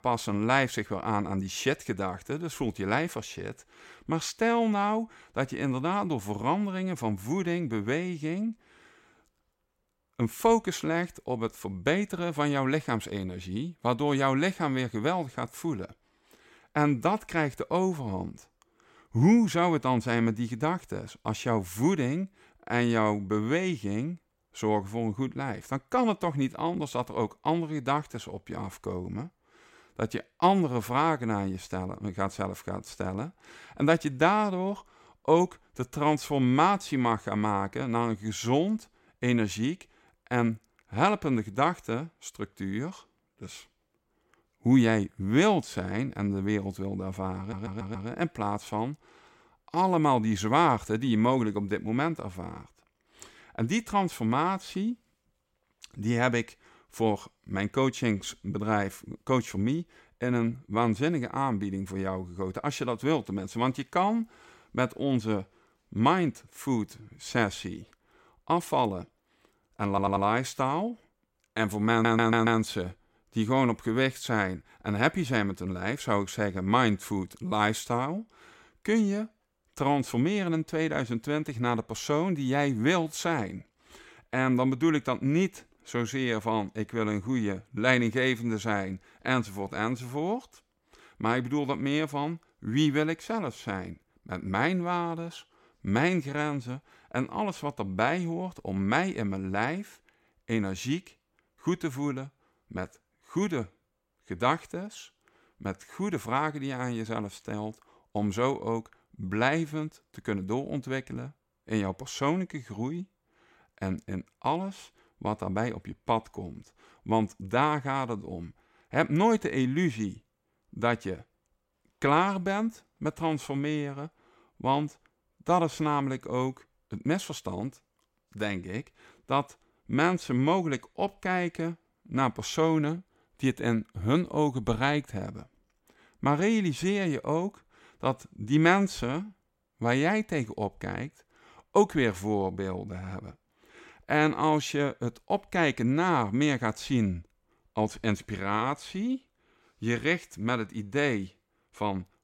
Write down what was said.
past een lijf zich weer aan aan die shit-gedachten. Dus voelt je lijf als shit. Maar stel nou dat je inderdaad door veranderingen van voeding, beweging een focus legt op het verbeteren van jouw lichaamsenergie, waardoor jouw lichaam weer geweldig gaat voelen. En dat krijgt de overhand. Hoe zou het dan zijn met die gedachten? Als jouw voeding en jouw beweging zorgen voor een goed lijf, dan kan het toch niet anders dat er ook andere gedachten op je afkomen, dat je andere vragen aan je, stellen, je gaat zelf gaat stellen, en dat je daardoor ook de transformatie mag gaan maken naar een gezond, energiek, en helpende gedachtenstructuur. Dus hoe jij wilt zijn en de wereld wilt ervaren. In plaats van allemaal die zwaarte die je mogelijk op dit moment ervaart. En die transformatie. Die heb ik voor mijn coachingsbedrijf, coach for me in een waanzinnige aanbieding voor jou gegoten. Als je dat wilt, de mensen, Want je kan met onze Food Sessie afvallen en lifestyle. En voor mensen die gewoon op gewicht zijn en happy zijn met hun lijf, zou ik zeggen mindful lifestyle, kun je transformeren in 2020 naar de persoon die jij wilt zijn. En dan bedoel ik dat niet zozeer van ik wil een goede leidinggevende zijn, enzovoort, enzovoort. Maar ik bedoel dat meer van wie wil ik zelf zijn? Met mijn waarden, mijn grenzen en alles wat erbij hoort om mij in mijn lijf energiek. Goed te voelen met goede gedachten, met goede vragen die je aan jezelf stelt, om zo ook blijvend te kunnen doorontwikkelen in jouw persoonlijke groei en in alles wat daarbij op je pad komt. Want daar gaat het om. Heb nooit de illusie dat je klaar bent met transformeren, want dat is namelijk ook het misverstand, denk ik, dat. Mensen mogelijk opkijken naar personen die het in hun ogen bereikt hebben, maar realiseer je ook dat die mensen waar jij tegen kijkt ook weer voorbeelden hebben. En als je het opkijken naar meer gaat zien als inspiratie, je richt met het idee van